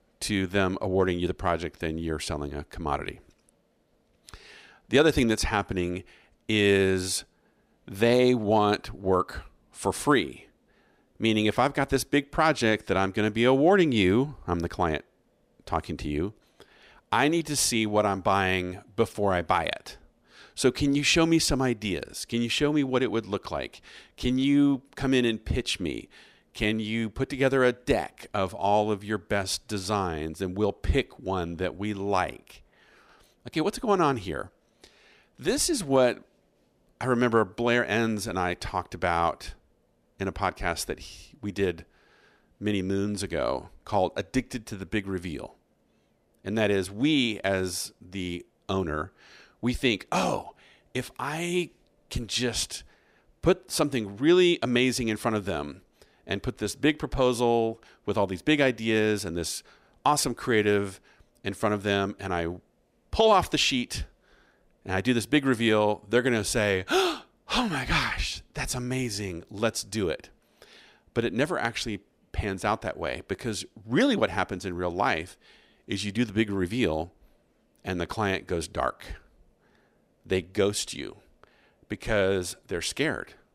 to them awarding you the project, then you're selling a commodity. The other thing that's happening is they want work for free. Meaning, if I've got this big project that I'm going to be awarding you, I'm the client talking to you, I need to see what I'm buying before I buy it. So, can you show me some ideas? Can you show me what it would look like? Can you come in and pitch me? Can you put together a deck of all of your best designs and we'll pick one that we like? Okay, what's going on here? This is what I remember Blair Enns and I talked about in a podcast that he, we did many moons ago called Addicted to the Big Reveal. And that is we, as the owner, we think, oh, if I can just put something really amazing in front of them and put this big proposal with all these big ideas and this awesome creative in front of them. And I pull off the sheet and I do this big reveal. They're gonna say, Oh my gosh, that's amazing. Let's do it. But it never actually pans out that way because really what happens in real life is you do the big reveal and the client goes dark. They ghost you because they're scared,